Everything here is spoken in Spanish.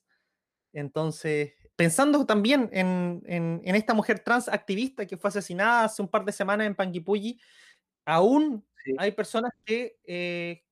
Entonces, pensando también en, en, en esta mujer trans activista que fue asesinada hace un par de semanas en Panguipulli, aún sí. hay personas que eh,